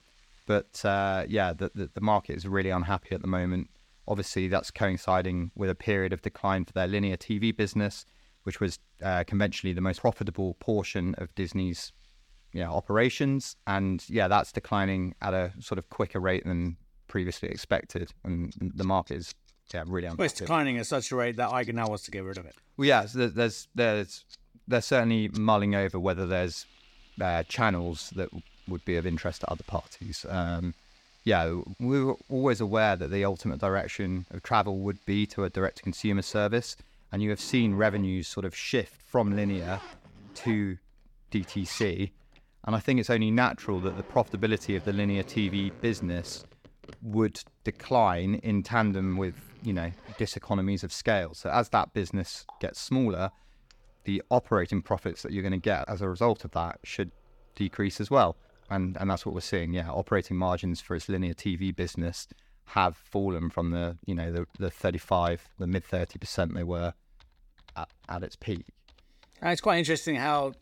but uh, yeah, the, the market is really unhappy at the moment. Obviously, that's coinciding with a period of decline for their linear TV business, which was uh, conventionally the most profitable portion of Disney's you know, operations. And yeah, that's declining at a sort of quicker rate than previously expected. And the market is yeah really. Unhappy. It's declining at such a rate that I now wants to get rid of it. Well, yeah, so there's, there's there's they're certainly mulling over whether there's uh, channels that. Would be of interest to other parties. Um, yeah, we we're always aware that the ultimate direction of travel would be to a direct-to-consumer service, and you have seen revenues sort of shift from linear to DTC. And I think it's only natural that the profitability of the linear TV business would decline in tandem with you know diseconomies of scale. So as that business gets smaller, the operating profits that you're going to get as a result of that should decrease as well. And, and that's what we're seeing. Yeah, operating margins for its linear TV business have fallen from the you know the, the thirty-five, the mid-thirty percent they were at, at its peak. And it's quite interesting how